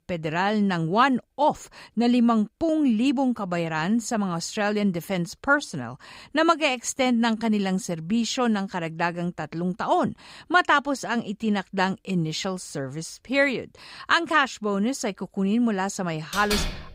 federal ng one-off na 50,000 kabayaran sa mga Australian defense Personnel na mag extend ng kanilang serbisyo ng karagdagang tatlong taon matapos ang itinakdang initial service period. Ang cash bonus ay kukunin mula sa may halos